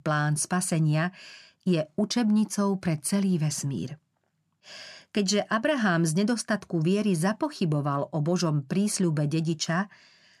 plán spasenia, je učebnicou pre celý vesmír. Keďže Abraham z nedostatku viery zapochyboval o Božom prísľube dediča,